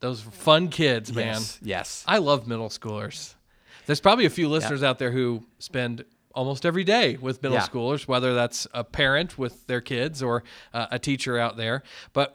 those fun kids, man. Yes. yes. I love middle schoolers. There's probably a few listeners yep. out there who spend Almost every day with middle schoolers, whether that's a parent with their kids or uh, a teacher out there. But